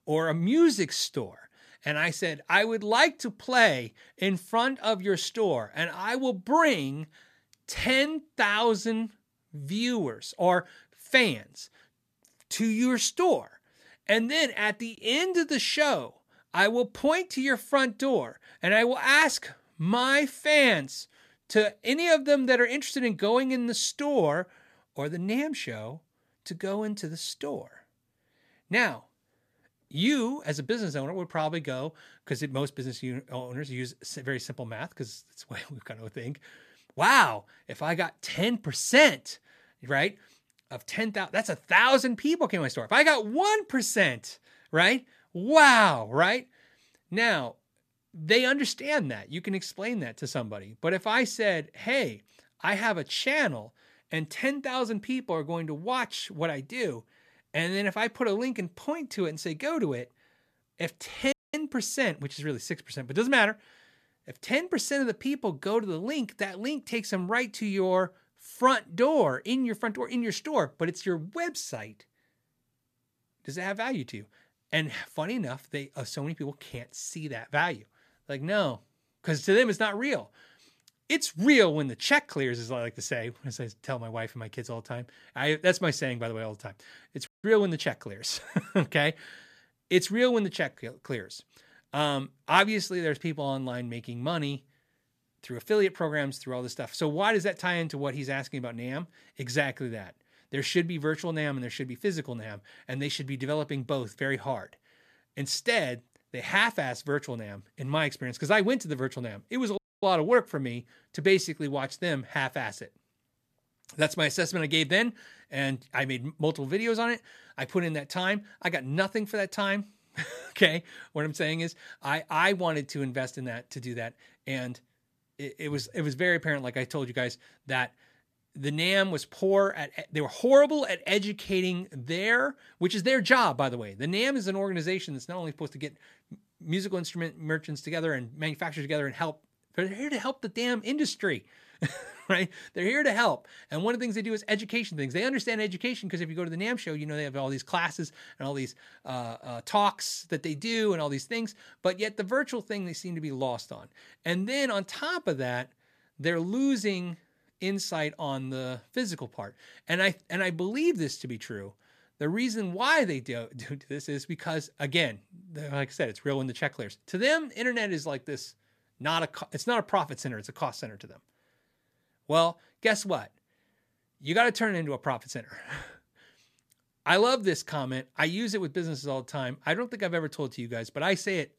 or a music store and i said i would like to play in front of your store and i will bring 10,000 viewers or fans to your store and then at the end of the show i will point to your front door and i will ask my fans to any of them that are interested in going in the store or the nam show to go into the store now you as a business owner would probably go because most business owners use very simple math because that's the way we kind of think wow if i got 10% right of 10000 that's a thousand people came to my store if i got 1% right wow right now they understand that you can explain that to somebody, but if I said, "Hey, I have a channel, and ten thousand people are going to watch what I do, and then if I put a link and point to it and say go to it, if ten percent, which is really six percent, but it doesn't matter, if ten percent of the people go to the link, that link takes them right to your front door, in your front door, in your store, but it's your website. Does it have value to you? And funny enough, they so many people can't see that value." Like no, because to them it's not real. It's real when the check clears, as I like to say, as I tell my wife and my kids all the time. I that's my saying by the way all the time. It's real when the check clears. okay, it's real when the check clears. Um, obviously, there's people online making money through affiliate programs through all this stuff. So why does that tie into what he's asking about Nam? Exactly that. There should be virtual Nam and there should be physical Nam, and they should be developing both very hard. Instead a half-ass virtual NAM in my experience, because I went to the virtual NAM. It was a lot of work for me to basically watch them half-ass it. That's my assessment I gave then. And I made multiple videos on it. I put in that time. I got nothing for that time. okay. What I'm saying is I, I wanted to invest in that to do that. And it, it was it was very apparent, like I told you guys, that the NAM was poor at they were horrible at educating their, which is their job, by the way. The NAM is an organization that's not only supposed to get musical instrument merchants together and manufacturers together and help they're here to help the damn industry right they're here to help and one of the things they do is education things they understand education because if you go to the nam show you know they have all these classes and all these uh, uh, talks that they do and all these things but yet the virtual thing they seem to be lost on and then on top of that they're losing insight on the physical part and i and i believe this to be true the reason why they do do this is because, again, like I said, it's real in the check clears. To them, internet is like this, not a it's not a profit center, it's a cost center to them. Well, guess what? You got to turn it into a profit center. I love this comment. I use it with businesses all the time. I don't think I've ever told it to you guys, but I say it